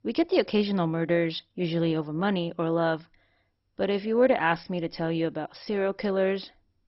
We get the occasional murders, usually over money or love, but if you were to ask me to tell you about serial killers,